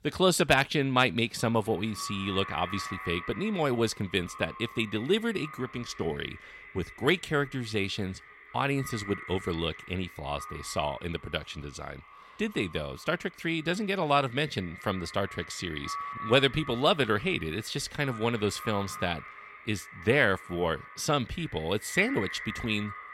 The close up action might make some of what we see look obviously fake, but Nimoy was convinced that if they delivered a gripping story with great characterizations, audiences would overlook any flaws they saw in the production design. Did they though? Star Trek 3 doesn't get a lot of mention from the Star Trek series. Whether people love it or hate it, it's just kind of one of those films that is there for some people. It's sandwiched between